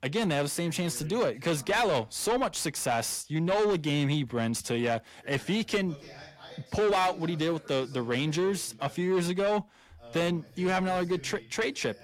again, they have the same chance to do it because Gallo, so much success. You know the game he brings to you. If he can pull out what he did with the, the Rangers a few years ago, then you have another good tra- trade trip.